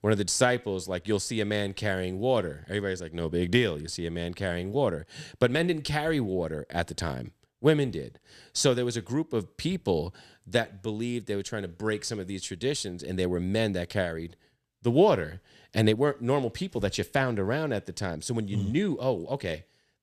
one of the disciples, like, you'll see a man carrying water, everybody's like, "No big deal. You'll see a man carrying water. But men didn't carry water at the time. Women did. So there was a group of people that believed they were trying to break some of these traditions and they were men that carried the water. and they weren't normal people that you found around at the time. So when you mm-hmm. knew, oh, okay,